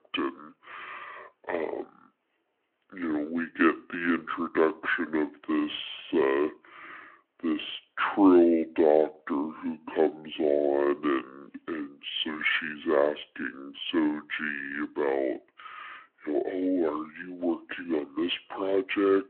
and um you know we get the introduction of this uh this trill doctor who comes on and and so she's asking soji about you know, oh, are you working on this